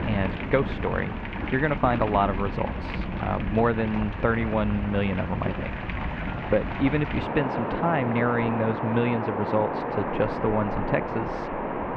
and Ghost Story, you're going to find a lot of results, uh, more than 31 million of them, I think. But even if you spend some time narrowing those millions of results to just the ones in Texas,